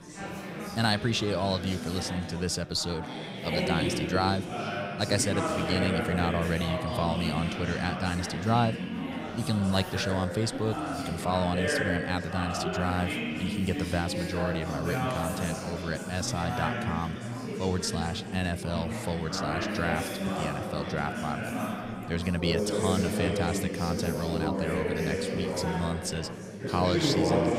And I appreciate all of you for listening to this episode of the Dynasty Drive. Like I said at the beginning, if you're not already, you can follow me on Twitter at Dynasty Drive. You can like the show on Facebook. You can follow on Instagram at The Dynasty Drive, and you can get the vast majority of my written content over at si.com forward slash NFL forward slash draft with the NFL Draft Bible. There's going to be a ton of fantastic content rolling out there over the next weeks and months as college season